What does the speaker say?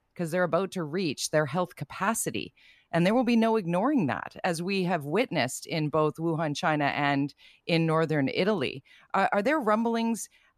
because they're about to reach their health capacity and there will be no ignoring that as we have witnessed in both wuhan china and in northern italy are, are there rumblings